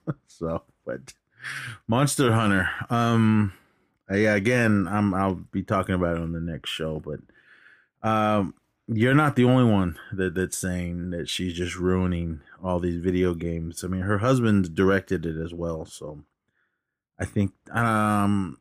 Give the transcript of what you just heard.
so, but Monster Hunter, um, yeah, again, I'm I'll be talking about it on the next show, but um. You're not the only one that that's saying that she's just ruining all these video games. I mean her husband directed it as well, so I think um